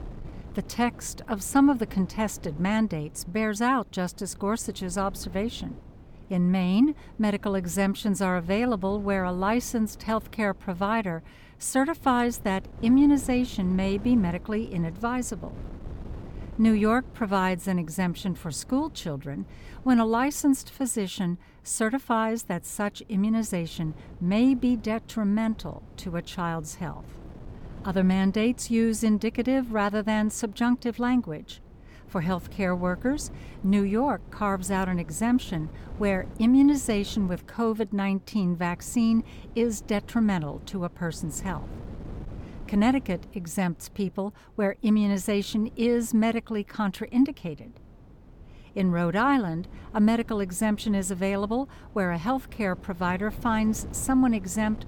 the text of some of the contested mandates bears out justice gorsuch's observation in maine medical exemptions are available where a licensed healthcare provider certifies that immunization may be medically inadvisable New York provides an exemption for school children when a licensed physician certifies that such immunization may be detrimental to a child's health. Other mandates use indicative rather than subjunctive language. For healthcare workers, New York carves out an exemption where immunization with COVID-19 vaccine is detrimental to a person's health. Connecticut exempts people where immunization is medically contraindicated. In Rhode Island, a medical exemption is available where a health care provider finds someone exempt